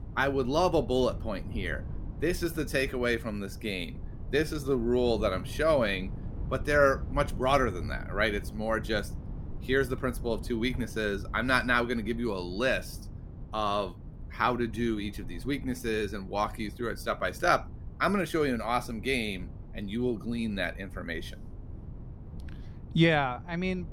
I would love a bullet point here. This is the takeaway from this game. This is the rule that I'm showing, but they're much broader than that, right? It's more just here's the principle of two weaknesses. I'm not now going to give you a list of how to do each of these weaknesses and walk you through it step by step. I'm going to show you an awesome game and you will glean that information. Yeah, I mean